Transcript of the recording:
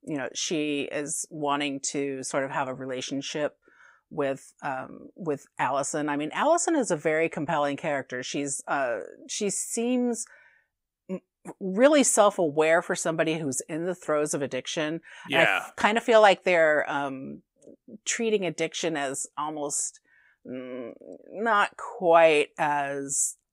you know, she is wanting to sort of have a relationship with, um, with Allison. I mean, Allison is a very compelling character. She's, uh, she seems really self-aware for somebody who's in the throes of addiction. Yeah. And I th- kind of feel like they're, um, treating addiction as almost mm, not quite as,